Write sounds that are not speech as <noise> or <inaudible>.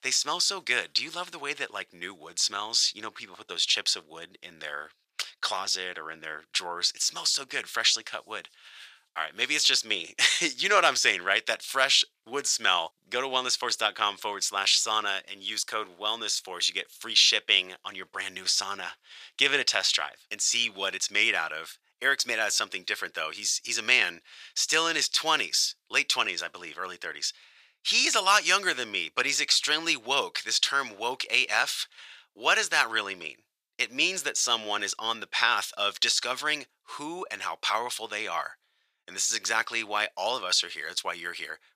they smell so good do you love the way that like new wood smells you know people put those chips of wood in their closet or in their drawers it smells so good freshly cut wood all right, maybe it's just me. <laughs> you know what I'm saying, right? That fresh wood smell. Go to wellnessforce.com forward slash sauna and use code wellnessforce. You get free shipping on your brand new sauna. Give it a test drive and see what it's made out of. Eric's made out of something different though. He's he's a man, still in his 20s, late 20s, I believe, early 30s. He's a lot younger than me, but he's extremely woke. This term woke AF, what does that really mean? It means that someone is on the path of discovering who and how powerful they are. And this is exactly why all of us are here. That's why you're here.